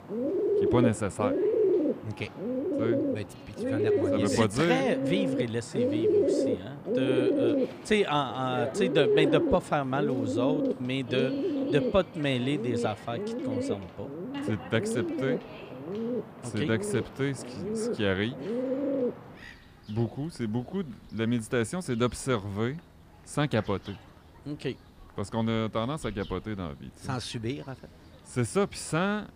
qui n'est pas nécessaire. Ok tu ben, t- veux en harmonie ça veut pas t'es très t'es. vivre et laisser vivre aussi hein tu sais de euh, ne de, ben, de pas faire mal aux autres mais de de pas te mêler des affaires qui te concernent pas c'est d'accepter okay. c'est d'accepter ce qui ce qui arrive beaucoup c'est beaucoup de, la méditation c'est d'observer sans capoter ok parce qu'on a tendance à capoter dans la vie t'sais. sans subir en fait c'est ça puis sans